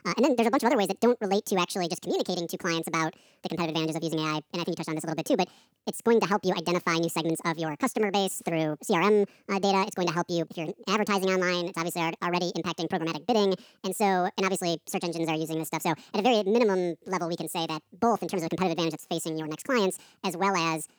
Uh, and then there's a bunch of other ways that don't relate to actually just communicating to clients about the competitive advantages of using AI. And I think you touched on this a little bit too, but it's going to help you identify new segments of your customer base through CRM uh, data. It's going to help you if you're advertising online, it's obviously already impacting programmatic bidding and so and obviously search engines are using this stuff so at a very minimum level we can say that both in terms of the competitive advantage that's facing your next clients as well as